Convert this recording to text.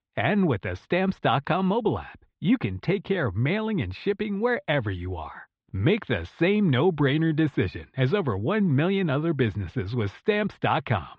And with the Stamps.com mobile app, you can take care of mailing and shipping wherever you are. Make the same no brainer decision as over 1 million other businesses with Stamps.com.